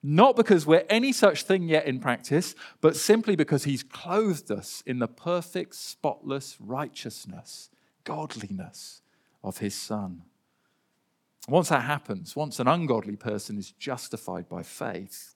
not because we're any such thing yet in practice, but simply because He's clothed us in the perfect, spotless righteousness. Godliness of his son. Once that happens, once an ungodly person is justified by faith,